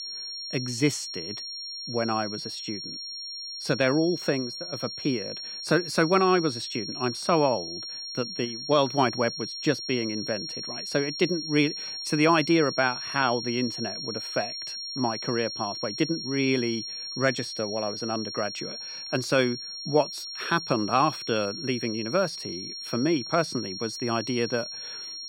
existed when I was a student so they're all things that have appeared so, so when i was a student i'm so old that the world wide web was just being invented right so it didn't really so the idea about how the internet would affect my career pathway didn't really register while i was an undergraduate and so what's happened after leaving university for me personally was the idea that